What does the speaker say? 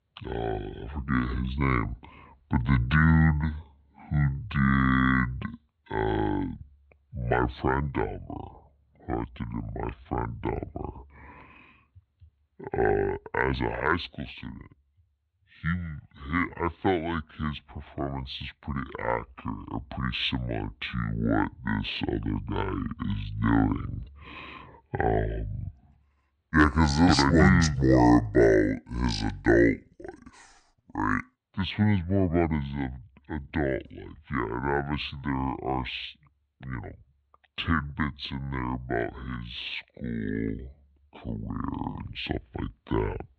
uh, uh, i forget his name but the dude who did uh, my friend Dahmer, who acted in my friend Dauber, uh as a high school student he, he i felt like his performance is pretty accurate or pretty similar to what this other guy is doing um, yeah because this one's do, more about his adult life right this one is more about his uh, adult life yeah and obviously there are you know tidbits in there about his school career and stuff like that